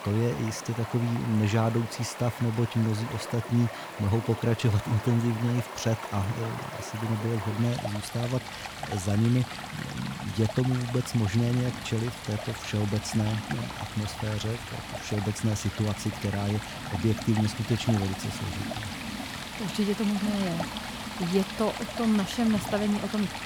To je jistě takový nežádoucí stav, neboť mnozí ostatní mohou pokračovat intenzivněji vpřed a asi by nebylo vhodné zůstávat za nimi. Je tomu vůbec možné nějak čelit v této všeobecné atmosféře, v této všeobecné situaci, která je objektivně skutečně velice složitá? Určitě to možné je. Je to o tom našem nastavení, o tom,